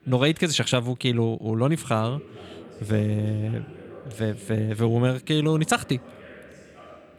נוראית כזה, שעכשיו הוא כאילו, הוא לא נבחר, ו... ו- ו- והוא אומר, כאילו, ניצחתי.